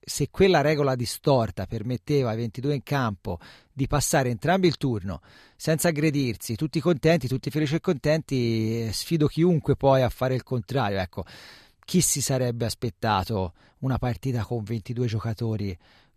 se quella regola distorta permetteva ai 22 in campo di passare entrambi il turno senza aggredirsi, tutti contenti, tutti felici e contenti, sfido chiunque poi a fare il contrario. Ecco. Chi si sarebbe aspettato una partita con 22 giocatori